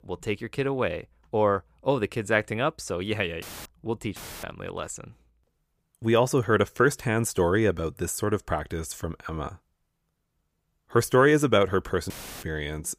We'll take your kid away. Or oh, the kid's acting up. So yeah, yeah, We'll teach family a lesson. We also heard a first hand story about this sort of practice from Emma. Her story is about her personal experience